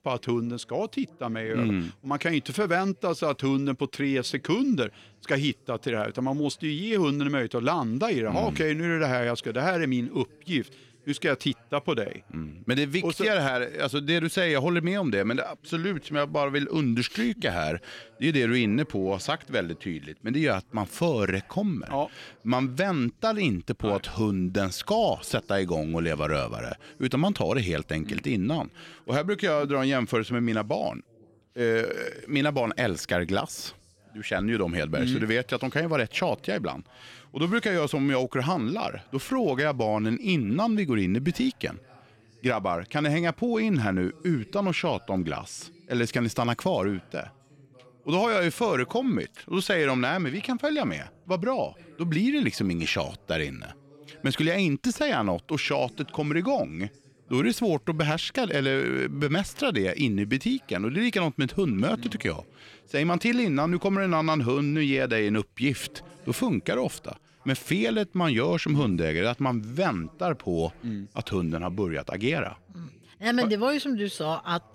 att hunden ska titta mig mm. Och Man kan ju inte förvänta sig att hunden på tre sekunder ska hitta till det här, utan man måste ju ge hunden möjlighet att landa i det. Mm. Ah, Okej, okay, nu är det det här jag ska, det här är min uppgift. Nu ska jag titta på dig. Mm. Men det viktiga här, alltså det du säger, jag håller med om det. Men det absolut som jag bara vill understryka här. Det är det du är inne på och har sagt väldigt tydligt. Men det är att man förekommer. Ja. Man väntar inte på Nej. att hunden ska sätta igång och leva rövare. Utan man tar det helt enkelt mm. innan. Och här brukar jag dra en jämförelse med mina barn. Eh, mina barn älskar glass. Du känner ju dem Hedberg. Mm. Så du vet ju att de kan ju vara rätt tjatiga ibland. Och Då brukar jag göra som om jag åker och handlar. Då frågar jag barnen innan vi går in i butiken. Grabbar, kan ni hänga på in här nu utan att tjata om glass? Eller ska ni stanna kvar ute? Och Då har jag ju förekommit. Då säger de nej, men vi kan följa med. Vad bra. Då blir det liksom ingen tjat där inne. Men skulle jag inte säga något och tjatet kommer igång då är det svårt att behärska, eller bemästra det inne i butiken. Och Det är likadant med ett hundmöte mm. tycker jag. Säger man till innan, nu kommer en annan hund, nu ger dig en uppgift. Då funkar det ofta. Men felet man gör som hundägare är att man väntar på mm. att hunden har börjat agera. Nej mm. ja, men Det var ju som du sa, att